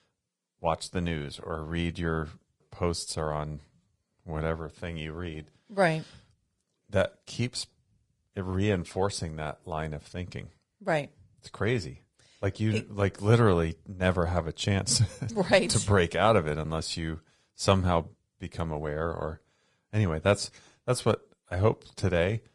watch the news or read your posts or on whatever thing you read right that keeps it reinforcing that line of thinking right it's crazy like you it, like literally never have a chance right. to break out of it unless you somehow become aware or anyway that's that's what i hope today